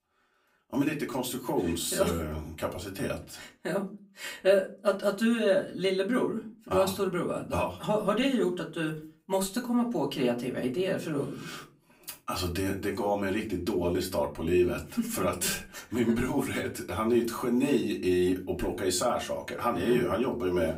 ja, lite konstruktionskapacitet. Ja. Ja. Att, att du är lillebror, för du är en ja. storbror, va? Ja. har en storebror, har det gjort att du måste komma på kreativa idéer? för att... Alltså det, det gav mig en riktigt dålig start på livet. För att min bror han är ett geni i att plocka isär saker. Han, är ju, han jobbar ju med